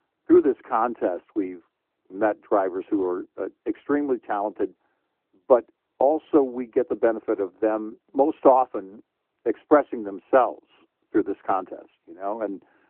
through this contest, we've met drivers who are uh, extremely talented, but also we get the benefit of them most often expressing themselves through this contest, you know? And,